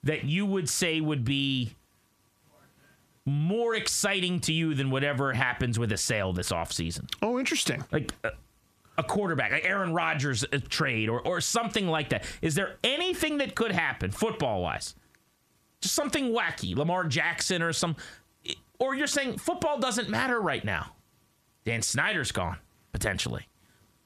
that you would say would be more exciting to you than whatever happens with a sale this offseason oh interesting like a quarterback like aaron rodgers a trade or, or something like that is there anything that could happen football wise something wacky lamar jackson or some or you're saying football doesn't matter right now Dan Snyder's gone, potentially.